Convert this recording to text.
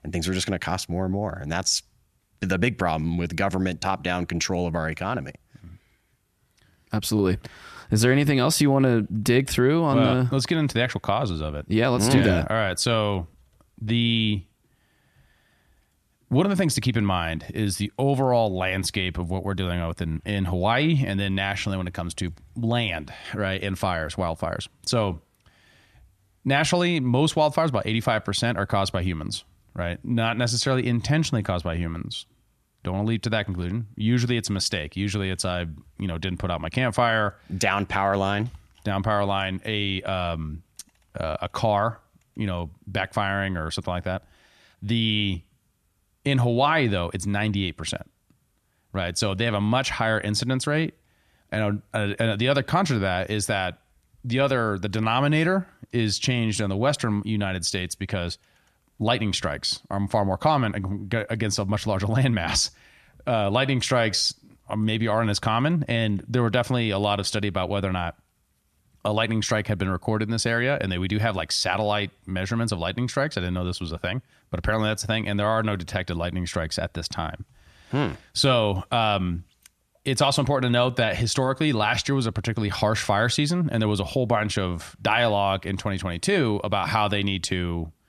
and things are just going to cost more and more and that's the big problem with government top-down control of our economy absolutely is there anything else you want to dig through on well, the let's get into the actual causes of it yeah let's mm-hmm. do yeah. that all right so the one of the things to keep in mind is the overall landscape of what we're dealing with in, in Hawaii and then nationally when it comes to land, right? And fires, wildfires. So, nationally, most wildfires, about 85%, are caused by humans, right? Not necessarily intentionally caused by humans. Don't want to lead to that conclusion. Usually it's a mistake. Usually it's I, you know, didn't put out my campfire. Down power line. Down power line. A, um, uh, a car, you know, backfiring or something like that. The in hawaii though it's 98% right so they have a much higher incidence rate and, uh, and the other contrary to that is that the other the denominator is changed in the western united states because lightning strikes are far more common against a much larger landmass uh, lightning strikes maybe aren't as common and there were definitely a lot of study about whether or not a lightning strike had been recorded in this area and they, we do have like satellite measurements of lightning strikes i didn't know this was a thing but apparently that's a thing and there are no detected lightning strikes at this time hmm. so um, it's also important to note that historically last year was a particularly harsh fire season and there was a whole bunch of dialogue in 2022 about how they need to